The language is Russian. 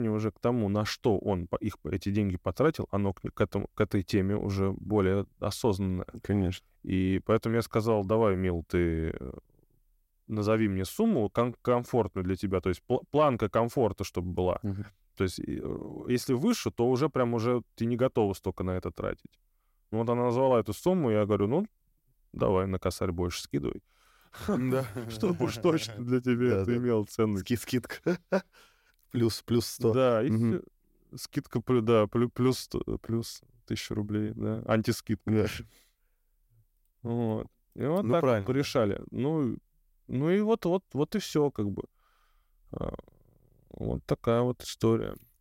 уже к тому, на что он их, эти деньги потратил, оно к, к, этому, к этой теме уже более осознанное. Конечно. И поэтому я сказал, давай, Мил, ты назови мне сумму ком- комфортную для тебя, то есть п- планка комфорта, чтобы была. Mm-hmm. То есть, если выше, то уже прям уже ты не готова столько на это тратить. Вот она назвала эту сумму, я говорю, ну, давай на косарь больше скидывай. Чтобы уж точно для тебя ты имел ценность. Скидка. Плюс, плюс 100. Да, скидка плюс 1000 рублей. Антискидка. Вот. И вот ну, так решали. Ну, ну и вот, вот, вот и все, как бы. Вот такая вот история.